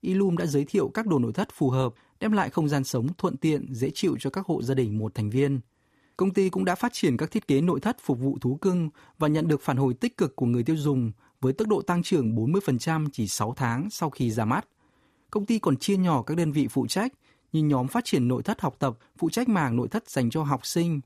Ilum đã giới thiệu các đồ nội thất phù hợp, đem lại không gian sống thuận tiện, dễ chịu cho các hộ gia đình một thành viên. Công ty cũng đã phát triển các thiết kế nội thất phục vụ thú cưng và nhận được phản hồi tích cực của người tiêu dùng với tốc độ tăng trưởng 40% chỉ 6 tháng sau khi ra mắt. Công ty còn chia nhỏ các đơn vị phụ trách như nhóm phát triển nội thất học tập, phụ trách mảng nội thất dành cho học sinh,